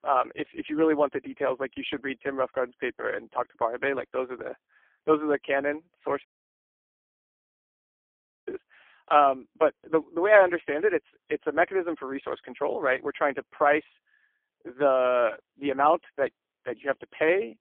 Um, if, if you really want the details, like you should read Tim Roughgarden's paper and talk to Barnabe. Like those are the, those are the canon sources. Um, but the the way I understand it, it's it's a mechanism for resource control, right? We're trying to price the the amount that that you have to pay